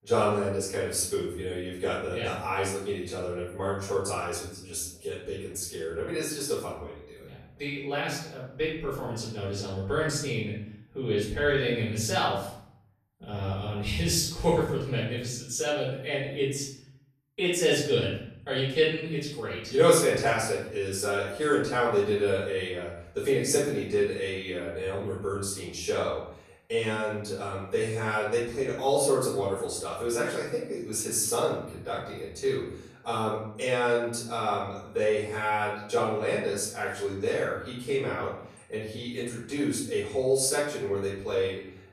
John Landis kind of spoof. You know, you've got the, yeah. the eyes looking at each other, and if Martin Short's eyes would just get big and scared. I mean, it's just a fun way to do it. Yeah. The last uh, big performance of note is Elmer Bernstein, who is parroting himself uh, on his score for the Magnificent Seven, and it's it's as good. Are you kidding? It's great. You know what's fantastic is uh, here in town. They did a, a, a the Phoenix Symphony did a, a an Elmer Bernstein show, and um, they had they played all sorts of wonderful stuff. It was actually I think it was his son conducting it too, um, and um, they had John Landis actually there. He came out and he introduced a whole section where they played